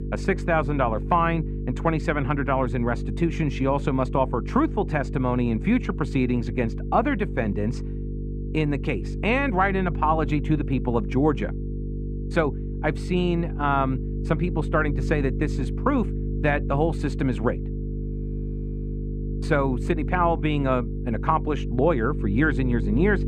a $6000 fine and $2700 in restitution she also must offer truthful testimony in future proceedings against other defendants in the case and write an apology to the people of georgia so i've seen um, some people starting to say that this is proof that the whole system is rigged so Sidney Powell, being a, an accomplished lawyer for years and years and years,